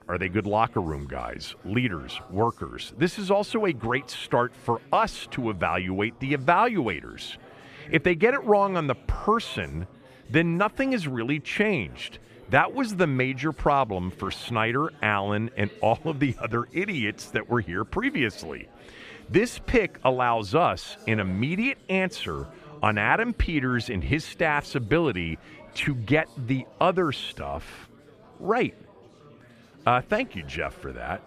Are they good locker room guys, leaders, workers? This is also a great start for us to evaluate the evaluators. If they get it wrong on the person, then nothing has really changed. That was the major problem for Snyder, Allen, and all of the other idiots that were here previously. This pick allows us an immediate answer on Adam Peters and his staff's ability to get the other stuff. Right. Uh, thank you, Jeff, for that.